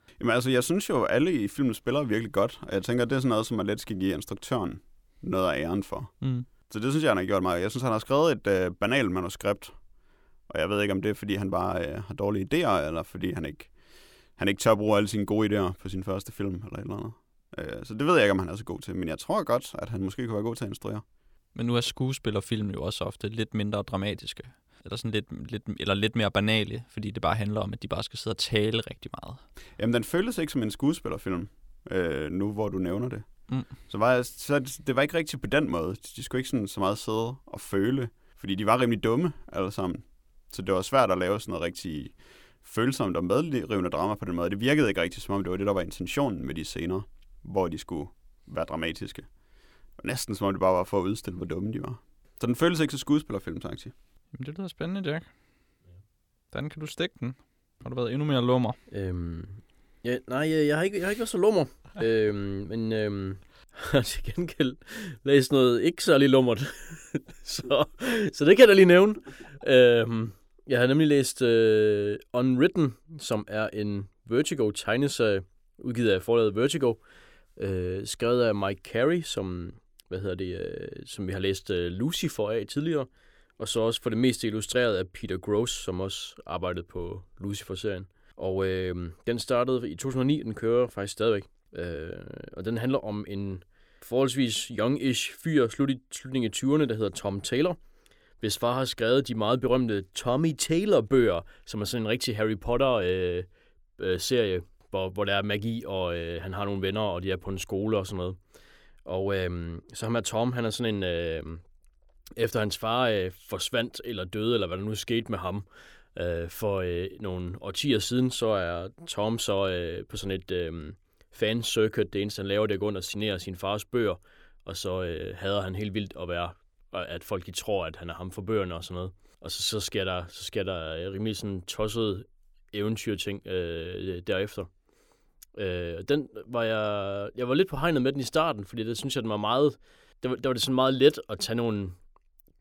Jamen altså, jeg synes jo, alle i filmen spiller virkelig godt. Og jeg tænker, at det er sådan noget, som man let skal give instruktøren noget af æren for. Mm. Så det synes jeg, han har gjort meget. Jeg synes, han har skrevet et øh, banalt manuskript, og jeg ved ikke, om det er fordi han bare øh, har dårlige idéer, eller fordi han ikke, han ikke tør at bruge alle sine gode idéer på sin første film. eller, et eller andet øh, Så det ved jeg ikke, om han er så god til, men jeg tror godt, at han måske kunne være god til at instruere. Men nu er skuespillerfilm jo også ofte lidt mindre dramatiske. Eller, sådan lidt, lidt, eller lidt mere banale, fordi det bare handler om, at de bare skal sidde og tale rigtig meget. Jamen, den føles ikke som en skuespillerfilm, øh, nu hvor du nævner det. Mm. Så, var, så det, det var ikke rigtigt på den måde. De, de skulle ikke sådan, så meget sidde og føle, fordi de var rimelig dumme, alle sammen. Så det var svært at lave sådan noget rigtig følsomt og medrivende drama på den måde. Det virkede ikke rigtig, som om det var det, der var intentionen med de scener, hvor de skulle være dramatiske. Det var næsten som om det bare var for at udstille, hvor dumme de var. Så den føltes ikke så skuespillerfilm, tak til. Jamen, det lyder spændende, Jack. Hvordan kan du stikke den? Har du været endnu mere lummer? Øhm, ja, nej, jeg, har ikke, jeg har ikke været så lummer. øhm, men jeg har til gengæld læst noget ikke særlig lummert. så, så det kan jeg da lige nævne. Øhm, jeg har nemlig læst uh, Unwritten, som er en Vertigo tegneserie udgivet af forlaget Vertigo, uh, skrevet af Mike Carey, som hvad hedder det, uh, som vi har læst uh, Lucy for af tidligere, og så også for det meste illustreret af Peter Gross, som også arbejdede på Lucy for serien. Og uh, den startede i 2009, den kører faktisk stadig. Uh, og den handler om en forholdsvis young-ish fyr, fyre i slutningen af 20'erne, der hedder Tom Taylor. Hvis far har skrevet de meget berømte Tommy Taylor bøger, som er sådan en rigtig Harry Potter-serie, øh, øh, hvor, hvor der er magi, og øh, han har nogle venner, og de er på en skole og sådan noget. Og øh, så har man Tom, han er sådan en... Øh, efter hans far øh, forsvandt eller døde, eller hvad der nu er sket med ham, Æh, for øh, nogle årtier år siden, så er Tom så øh, på sådan et øh, fans-circuit. Det eneste, han laver, det er at gå og signere sin fars bøger. Og så øh, hader han helt vildt at være at folk I tror, at han er ham for bøgerne og sådan noget. Og så, så, sker, der, så sker der rimelig sådan tossede eventyrting ting øh, derefter. Øh, den var jeg, jeg var lidt på hegnet med den i starten, fordi det synes jeg, den var meget, der, var det, var det sådan meget let at tage nogle